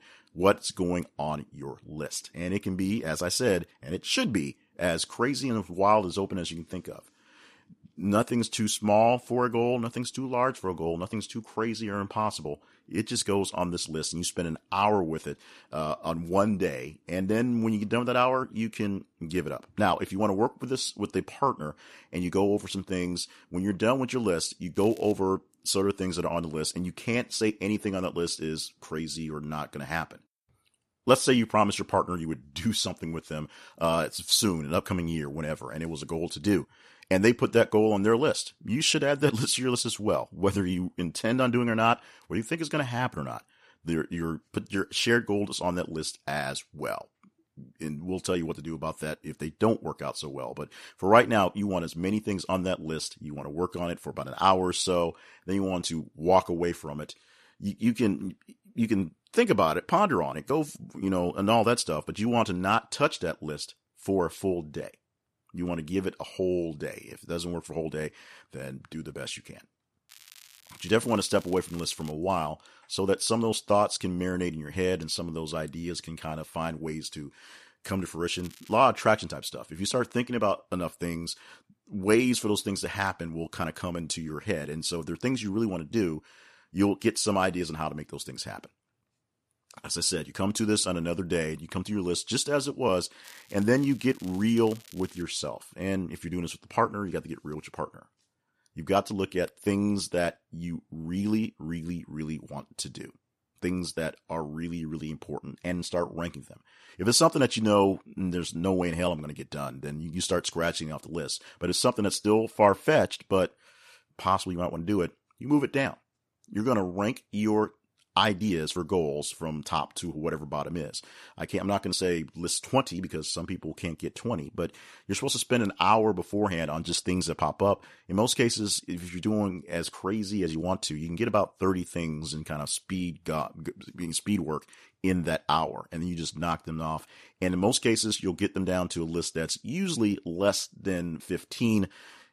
what's going on your list. And it can be, as I said, and it should be as crazy and wild as open as you can think of nothing's too small for a goal. Nothing's too large for a goal. Nothing's too crazy or impossible. It just goes on this list and you spend an hour with it uh, on one day. And then when you get done with that hour, you can give it up. Now, if you want to work with this, with a partner and you go over some things, when you're done with your list, you go over sort of things that are on the list and you can't say anything on that list is crazy or not going to happen. Let's say you promised your partner you would do something with them. Uh, it's soon, an upcoming year, whenever, and it was a goal to do. And they put that goal on their list. You should add that list to your list as well, whether you intend on doing it or not, whether you think is going to happen or not. You're, put your shared goal is on that list as well, and we'll tell you what to do about that if they don't work out so well. But for right now, you want as many things on that list. You want to work on it for about an hour or so, then you want to walk away from it. You, you can you can think about it, ponder on it, go, f- you know, and all that stuff. But you want to not touch that list for a full day. You want to give it a whole day. If it doesn't work for a whole day, then do the best you can. But you definitely want to step away from the list for a while so that some of those thoughts can marinate in your head and some of those ideas can kind of find ways to come to fruition. Law of attraction type stuff. If you start thinking about enough things, ways for those things to happen will kind of come into your head. And so if there are things you really want to do, you'll get some ideas on how to make those things happen. As I said, you come to this on another day, you come to your list just as it was, and then you get real with yourself. And if you're doing this with a partner, you got to get real with your partner. You've got to look at things that you really, really, really want to do, things that are really, really important, and start ranking them. If it's something that you know there's no way in hell I'm going to get done, then you start scratching off the list. But it's something that's still far fetched, but possibly you might want to do it, you move it down. You're going to rank your Ideas for goals from top to whatever bottom is. I can't, I'm not going to say list 20 because some people can't get 20, but you're supposed to spend an hour beforehand on just things that pop up. In most cases, if you're doing as crazy as you want to, you can get about 30 things in kind of speed, go- being speed work in that hour. And then you just knock them off. And in most cases, you'll get them down to a list that's usually less than 15.